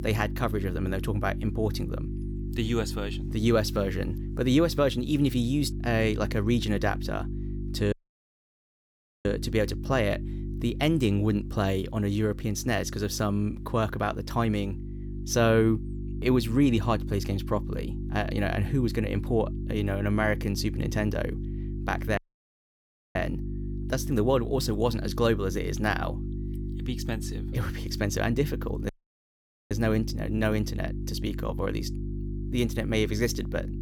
they had coverage of them and they were talking about importing them, the US version, the US version. But the US version, even if you used a like a region adapter to, to be able to play it, the ending wouldn't play on a European SNES because of some quirk about the timing. So it was really hard to play these games properly. Uh, you know, and who was going to import, you know, an American Super Nintendo? back then that's the thing the world also wasn't as global as it is now it'd be expensive it would be expensive and difficult there's no internet, no internet to speak of or at least the internet may have existed but